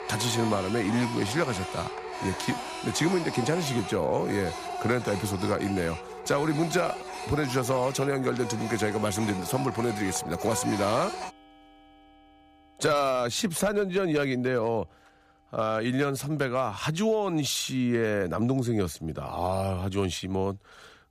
다치시는 바람에 일구에 실려가셨다. 예. 근데 지금은 이제 괜찮으시겠죠. 예. 그런 또 에피소드가 있네요. 자, 우리 문자 보내주셔서 전에 연결된 두 분께 저희가 말씀드린 선물 보내드리겠습니다. 고맙습니다. 자, 14년 전 이야기인데요. 아, 1년 선배가 하지원 씨의 남동생이었습니다. 아, 하지원 씨 뭐.